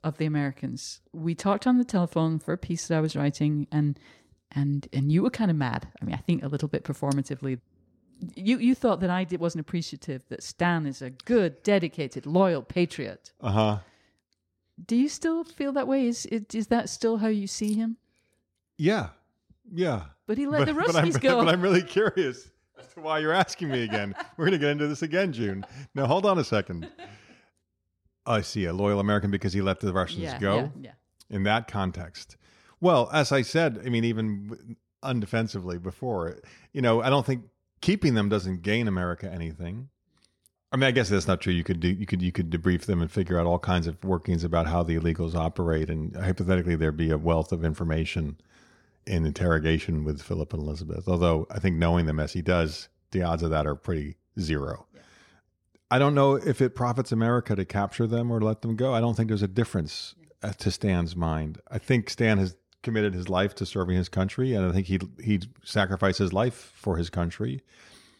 of the americans we talked on the telephone for a piece that i was writing and and and you were kind of mad i mean i think a little bit performatively you you thought that I did, wasn't appreciative that Stan is a good, dedicated, loyal patriot. Uh huh. Do you still feel that way? Is it is that still how you see him? Yeah, yeah. But he let but, the Russians go. But I'm really curious as to why you're asking me again. We're going to get into this again, June. Now hold on a second. I see a loyal American because he let the Russians yeah, go. Yeah, yeah. In that context, well, as I said, I mean, even undefensively before, you know, I don't think. Keeping them doesn't gain America anything. I mean, I guess that's not true. You could do you could you could debrief them and figure out all kinds of workings about how the illegals operate. And hypothetically, there'd be a wealth of information in interrogation with Philip and Elizabeth. Although I think knowing them as he does, the odds of that are pretty zero. I don't know if it profits America to capture them or let them go. I don't think there's a difference to Stan's mind. I think Stan has committed his life to serving his country and I think he he'd sacrifice his life for his country